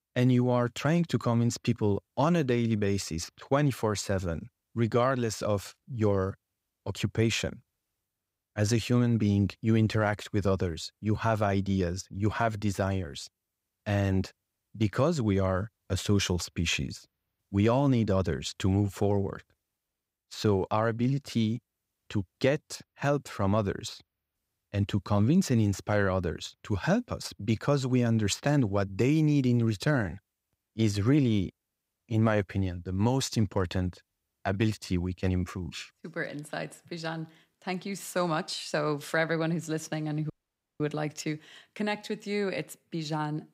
and you are trying to convince people on a daily basis 24/7 regardless of your occupation as a human being you interact with others you have ideas you have desires and because we are a social species we all need others to move forward. So, our ability to get help from others and to convince and inspire others to help us because we understand what they need in return is really, in my opinion, the most important ability we can improve. Super insights. Bijan, thank you so much. So, for everyone who's listening and who would like to connect with you, it's